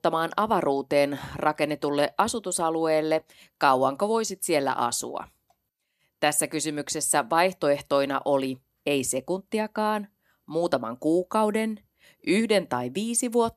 avaruuteen rakennetulle asutusalueelle, kauanko voisit siellä asua? Tässä kysymyksessä vaihtoehtoina oli – ei sekuntiakaan, muutaman kuukauden, yhden tai viisi